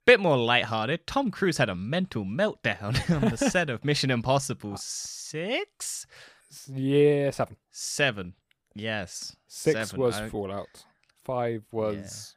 bit more lighthearted. Tom Cruise had a mental meltdown on the set of Mission Impossible Six. Yeah, seven. Seven. Yes. Six seven. was I... Fallout. Five was